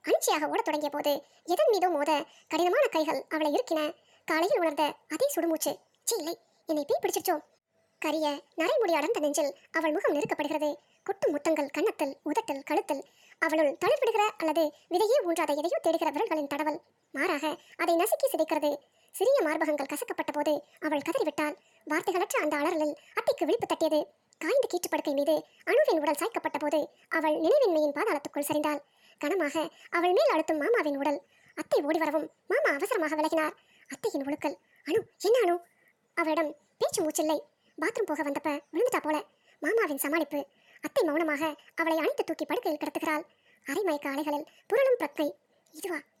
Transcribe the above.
ஓடத் தொடங்கிய போது எதன் மீதோ மோத கடினமான கைகள் அவளை இருக்கின காலையில் உணர்ந்த அதே சுடுமூச்சு சீ இல்லை என்னை பேய் பிடிச்சிடுச்சோ கரிய நரைமுடி அடர்ந்த நெஞ்சில் அவள் முகம் நெருக்கப்படுகிறது கொட்டும் முத்தங்கள் கன்னத்தில் உதட்டில் கழுத்தில் அவளுள் தளிர்விடுகிற அல்லது விதையே ஊன்றாத எதையோ தேடுகிற விரல்களின் தடவல் மாறாக அதை நசுக்கி சிதைக்கிறது சிறிய மார்பகங்கள் கசக்கப்பட்ட போது அவள் கதறிவிட்டாள் வார்த்தைகளற்ற அந்த அலறலில் அத்தைக்கு விழிப்பு தட்டியது காய்ந்து கீற்றுப்படுக்கை மீது அணுவின் உடல் சாய்க்கப்பட்ட போது அவள் நினைவின்மையின் பாதாளத்துக்குள் சரிந்தாள் கனமாக அவள் மேல் அழுத்தும் மாமாவின் உடல் அத்தை ஓடிவரவும் மாமா அவசரமாக விலகினார் அத்தையின் ஒழுக்கல் அணு என்ன அணு அவளிடம் பேச்சு மூச்சில்லை பாத்ரூம் போக வந்தப்ப விழுந்துட்டா போல மாமாவின் சமாளிப்பு அத்தை மௌனமாக அவளை அணைத்து தூக்கி படுக்கையில் கிடத்துகிறாள் அரைமயக்க அலைகளில் புரளும் பிரக்கை இதுவா